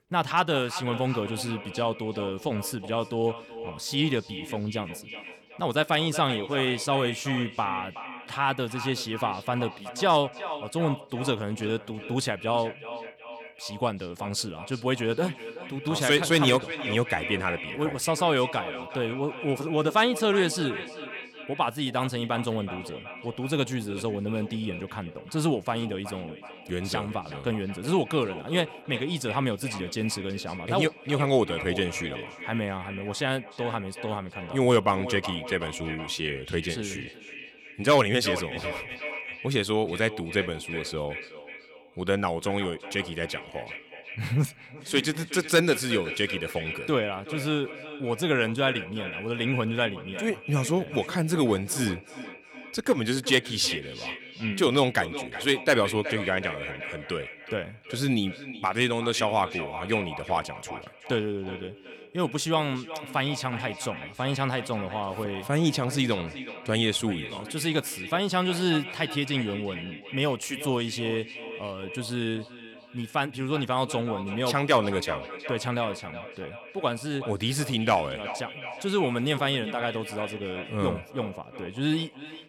那他的行文风格就是比较多的讽刺，比较多哦、呃、犀利的笔锋这样子。那我在翻译上也会稍微去把他的这些写法翻的比较呃，中文读者可能觉得读读起来比较。习惯的方式啊，就不会觉得，但读读起来、哦，所以所以你有你有改变他的笔，我我稍稍有改了。对我我我的翻译策略是，我把自己当成一般中文读者，我读这个句子的时候，我能不能第一眼就看懂，这是我翻译的一种想法跟原则。原嗯、这是我个人啊，因为每个译者他们有自己的坚持跟想法。嗯欸、你有你有看过我的推荐序了吗？还没啊，还没，我现在都还没都还没看到。因为我有帮 j a c k i e 这本书写推荐序，你知道我里面写什么？我写说我在读这本书的时候。我的脑中有 Jacky 在讲话，所以这这真的是有 Jacky 的风格。对啦，就是我这个人就在里面啦，我的灵魂就在里面。因为你想说，我看这个文字，这根本就是 Jacky 写的吧？嗯，就有那种感觉，所以代表说 Jacky 刚才讲的很很对。对，就是你把这些东西都消化过，然后用你的话讲出来。对对对对对，因为我不希望翻译腔太重了，翻译腔太重的话会。翻译腔是一种。专业术语哦、呃，就是一个词，翻译腔就是太贴近原文，没有去做一些呃，就是你翻，比如说你翻到中文，你没有腔调那个腔，对，腔调的腔，对，不管是我第一次听到、欸，哎、啊，讲就是我们念翻译人，大概都知道这个用、嗯、用法，对，就是